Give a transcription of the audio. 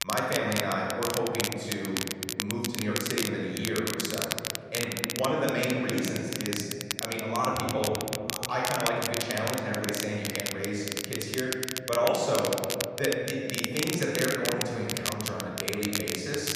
my family and i we're hoping to move to new york city within a year or so and one of the main reasons is i mean a lot of people i kind of like a good challenge and everybody's saying you can't raise your kids here but also the, the, the things that they're going to encounter on a daily basis,